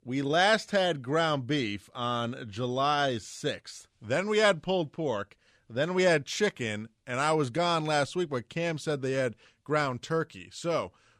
we last had ground beef on July sixth. Then we had pulled pork. Then we had chicken. And I was gone last week, but Cam said they had ground turkey. So.